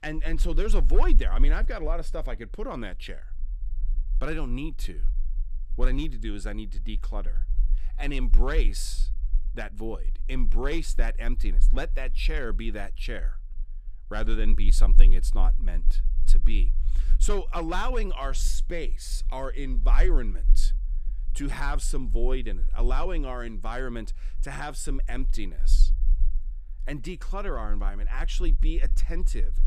and, and so there's a void there i mean i've got a lot of stuff i could put on that chair but i don't need to what i need to do is i need to declutter and embrace that void, embrace that emptiness, let that chair be that chair rather than be something it's not meant to be. So, allowing our space, our environment to have some void in it, allowing our environment to have some emptiness, and declutter our environment, actually be attentive